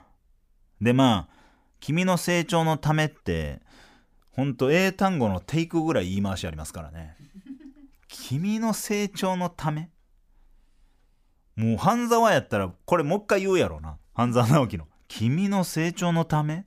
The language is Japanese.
。でまあ、君の成長のためって、ほんと英単語のテイクぐらい言い回しありますからね。君のの成長のためもう半沢やったらこれもう一回言うやろうな半沢直樹の「君の成長のため?